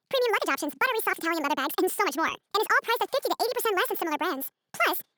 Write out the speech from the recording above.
premium luggage options, buttery soft Italian leather bags, and so much more. And is all priced at 50 to 80% less than similar brands. Plus,